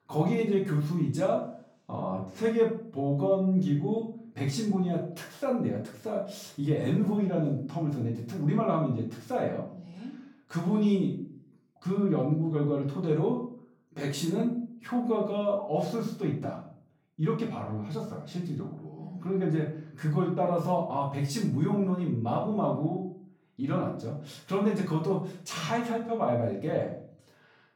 거기에 이제 교수이자 어, 세계보건기구 백신 분야 특사인데요. 특사. 이게 n 보이라는 텀을 썼는데 우리말로 하면 이제 특사예요. 네. 그분이 그 연구 결과를 토대로 백신은 효과가 없을 수도 있다 이렇게 발언하셨어요. 실질적으로. 음. 그러니까 이제 그걸 따라서 아 백신 무용론이 마구마구 일어났죠. 그런데 이제 그것도 잘 살펴봐야 할게